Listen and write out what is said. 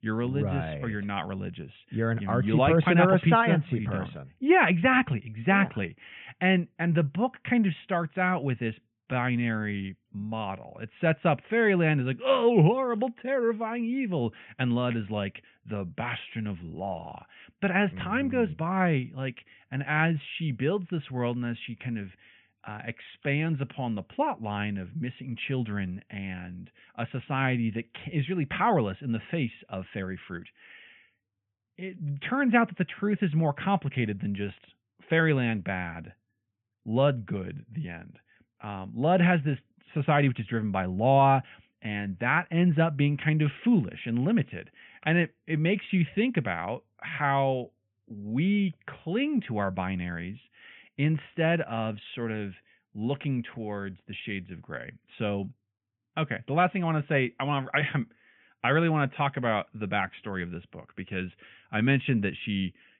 you're religious right. or you're not religious you're an you, artsy you like person or a pizza. sciencey you person don't. yeah exactly exactly yeah. and and the book kind of starts out with this binary model it sets up fairyland as like oh horrible terrifying evil and lud is like the bastion of law but as time mm. goes by like and as she builds this world and as she kind of uh, expands upon the plot line of missing children and a society that is really powerless in the face of fairy fruit it turns out that the truth is more complicated than just fairyland bad lud good the end um, Lud has this society which is driven by law, and that ends up being kind of foolish and limited. And it it makes you think about how we cling to our binaries instead of sort of looking towards the shades of gray. So, okay, the last thing I want to say, I want, I, I really want to talk about the backstory of this book because I mentioned that she